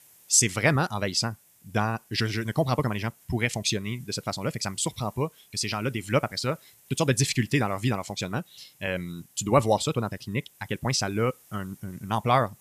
C'est vraiment envahissant. Dans... Je, je ne comprends pas comment les gens pourraient fonctionner de cette façon-là. Fait que Ça ne me surprend pas. Que ces gens-là développent après ça toutes sortes de difficultés dans leur vie, dans leur fonctionnement. Euh, tu dois voir ça, toi, dans ta clinique, à quel point ça a un, un, une ampleur euh,